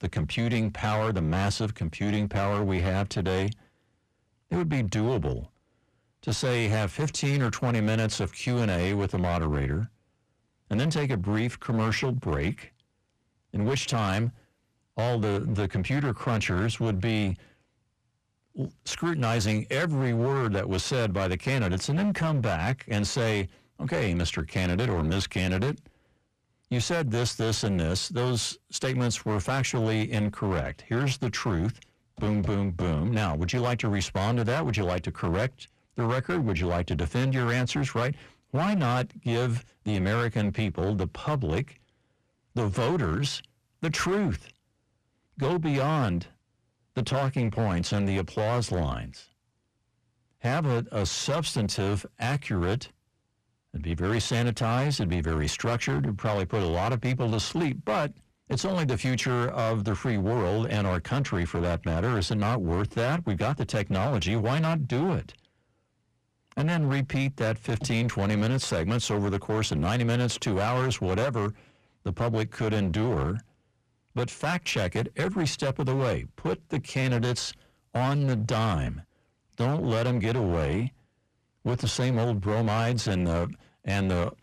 computing power, the massive computing power we have today, it would be doable to say have 15 or 20 minutes of q&a with the moderator, and then take a brief commercial break, in which time all the, the computer crunchers would be scrutinizing every word that was said by the candidates, and then come back and say, okay, mr. candidate or ms. candidate, you said this, this, and this. those statements were factually incorrect. here's the truth. boom, boom, boom. now, would you like to respond to that? would you like to correct? The record? Would you like to defend your answers? Right? Why not give the American people, the public, the voters, the truth? Go beyond the talking points and the applause lines. Have a, a substantive, accurate, it'd be very sanitized, it'd be very structured, it'd probably put a lot of people to sleep, but it's only the future of the free world and our country for that matter. Is it not worth that? We've got the technology. Why not do it? and then repeat that 15, 20-minute segments over the course of 90 minutes, two hours, whatever the public could endure. but fact-check it every step of the way. put the candidates on the dime. don't let them get away with the same old bromides and the, and, the,